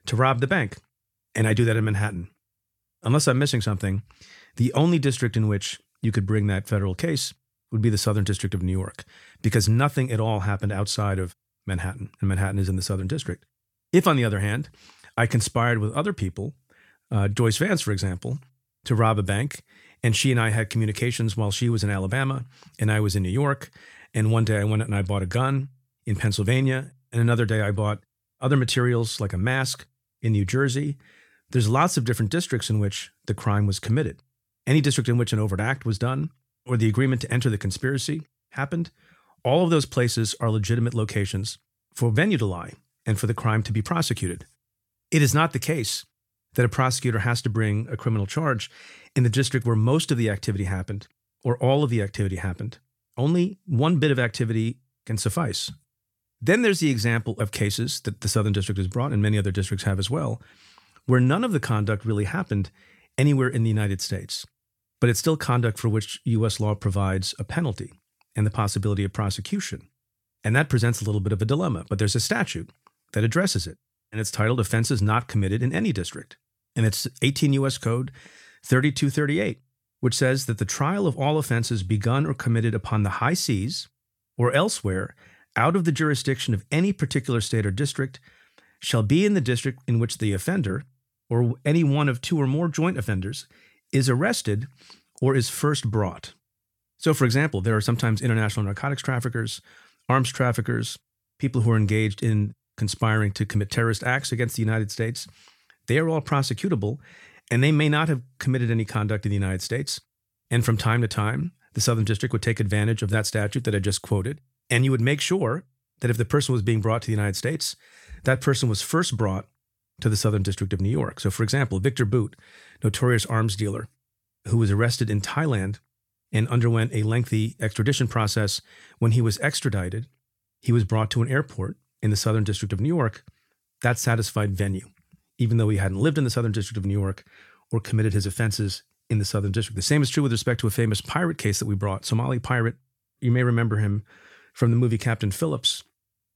to rob the bank. And I do that in Manhattan. Unless I'm missing something, the only district in which you could bring that federal case would be the southern district of new york because nothing at all happened outside of manhattan and manhattan is in the southern district. if on the other hand i conspired with other people uh, joyce vance for example to rob a bank and she and i had communications while she was in alabama and i was in new york and one day i went and i bought a gun in pennsylvania and another day i bought other materials like a mask in new jersey there's lots of different districts in which the crime was committed any district in which an overt act was done. Or the agreement to enter the conspiracy happened, all of those places are legitimate locations for venue to lie and for the crime to be prosecuted. It is not the case that a prosecutor has to bring a criminal charge in the district where most of the activity happened or all of the activity happened. Only one bit of activity can suffice. Then there's the example of cases that the Southern District has brought, and many other districts have as well, where none of the conduct really happened anywhere in the United States. But it's still conduct for which U.S. law provides a penalty and the possibility of prosecution. And that presents a little bit of a dilemma. But there's a statute that addresses it. And it's titled Offenses Not Committed in Any District. And it's 18 U.S. Code 3238, which says that the trial of all offenses begun or committed upon the high seas or elsewhere out of the jurisdiction of any particular state or district shall be in the district in which the offender or any one of two or more joint offenders. Is arrested or is first brought. So, for example, there are sometimes international narcotics traffickers, arms traffickers, people who are engaged in conspiring to commit terrorist acts against the United States. They are all prosecutable and they may not have committed any conduct in the United States. And from time to time, the Southern District would take advantage of that statute that I just quoted. And you would make sure that if the person was being brought to the United States, that person was first brought. To the Southern District of New York. So, for example, Victor Boot, notorious arms dealer who was arrested in Thailand and underwent a lengthy extradition process. When he was extradited, he was brought to an airport in the Southern District of New York that satisfied venue, even though he hadn't lived in the Southern District of New York or committed his offenses in the Southern District. The same is true with respect to a famous pirate case that we brought, Somali pirate. You may remember him from the movie Captain Phillips.